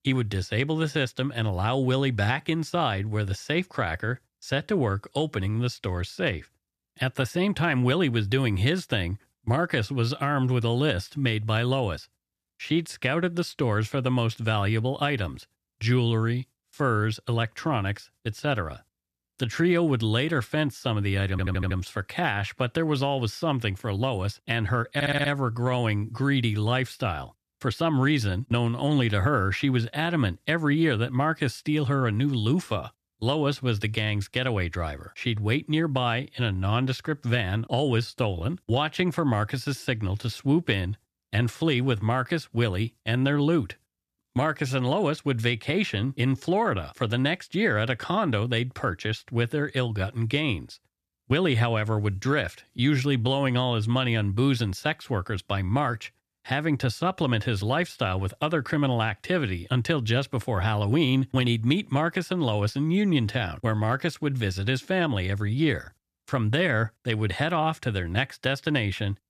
He would disable the system and allow Willie back inside where the safecracker. Set to work opening the store safe. At the same time, Willie was doing his thing. Marcus was armed with a list made by Lois. She'd scouted the stores for the most valuable items jewelry, furs, electronics, etc. The trio would later fence some of the items for cash, but there was always something for Lois and her ever growing, greedy lifestyle. For some reason, known only to her, she was adamant every year that Marcus steal her a new loofah. Lois was the gang's getaway driver. She'd wait nearby in a nondescript van always stolen, watching for Marcus's signal to swoop in and flee with Marcus, Willie, and their loot. Marcus and Lois would vacation in Florida for the next year at a condo they'd purchased with their ill-gotten gains. Willie, however, would drift, usually blowing all his money on booze and sex workers by March. Having to supplement his lifestyle with other criminal activity until just before Halloween, when he'd meet Marcus and Lois in Uniontown, where Marcus would visit his family every year. From there, they would head off to their next destination,